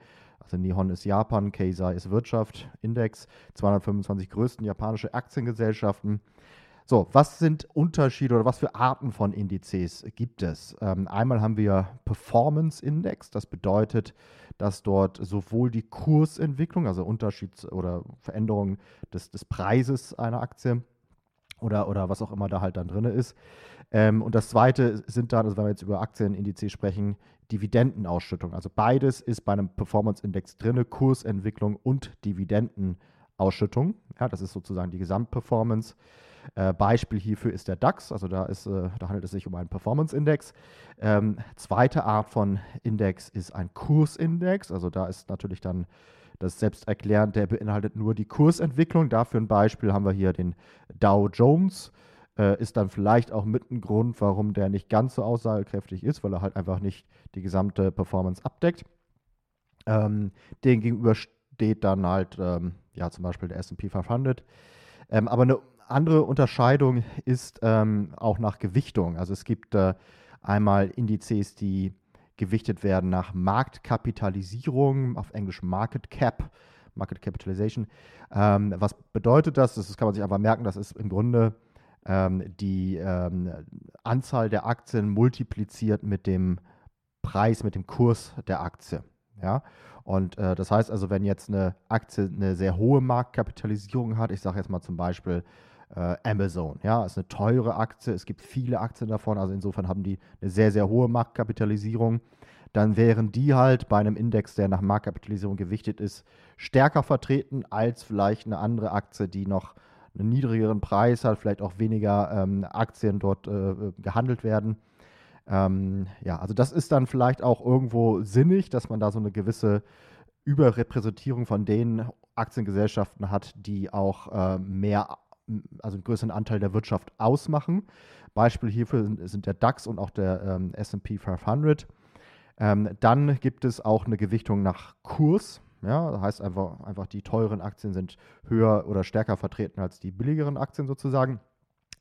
also Nihon ist Japan, Keizai ist Wirtschaft, Index, 225 größten japanische Aktiengesellschaften. So, was sind Unterschiede oder was für Arten von Indizes gibt es? Einmal haben wir Performance-Index. Das bedeutet, dass dort sowohl die Kursentwicklung, also Unterschieds- oder Veränderungen des, des Preises einer Aktie oder, oder was auch immer da halt dann drin ist. Und das Zweite sind da, also wenn wir jetzt über Aktien-Indizes sprechen, Dividendenausschüttung. Also beides ist bei einem Performance-Index drin, Kursentwicklung und Dividenden. Ausschüttung. Ja, das ist sozusagen die Gesamtperformance. Äh, Beispiel hierfür ist der DAX. Also da, ist, äh, da handelt es sich um einen Performance-Index. Ähm, zweite Art von Index ist ein Kursindex. Also da ist natürlich dann das Selbsterklärend, der beinhaltet nur die Kursentwicklung. Dafür ein Beispiel haben wir hier den Dow Jones. Äh, ist dann vielleicht auch mit ein Grund, warum der nicht ganz so aussagekräftig ist, weil er halt einfach nicht die gesamte Performance abdeckt. Ähm, den gegenüber steht dann halt ähm, ja, zum Beispiel der S&P 500. Ähm, aber eine andere Unterscheidung ist ähm, auch nach Gewichtung. Also es gibt äh, einmal Indizes, die gewichtet werden nach Marktkapitalisierung, auf Englisch Market Cap, Market Capitalization. Ähm, was bedeutet das? das? Das kann man sich einfach merken. Das ist im Grunde ähm, die ähm, Anzahl der Aktien multipliziert mit dem Preis, mit dem Kurs der Aktie. Ja, und äh, das heißt also, wenn jetzt eine Aktie eine sehr hohe Marktkapitalisierung hat, ich sage jetzt mal zum Beispiel äh, Amazon, ja, ist eine teure Aktie, es gibt viele Aktien davon, also insofern haben die eine sehr, sehr hohe Marktkapitalisierung, dann wären die halt bei einem Index, der nach Marktkapitalisierung gewichtet ist, stärker vertreten als vielleicht eine andere Aktie, die noch einen niedrigeren Preis hat, vielleicht auch weniger ähm, Aktien dort äh, gehandelt werden. Ähm, ja, also das ist dann vielleicht auch irgendwo sinnig, dass man da so eine gewisse Überrepräsentierung von den Aktiengesellschaften hat, die auch äh, mehr, also einen größeren Anteil der Wirtschaft ausmachen. Beispiel hierfür sind, sind der Dax und auch der ähm, S&P 500. Ähm, dann gibt es auch eine Gewichtung nach Kurs. Ja, das heißt einfach, einfach die teuren Aktien sind höher oder stärker vertreten als die billigeren Aktien sozusagen.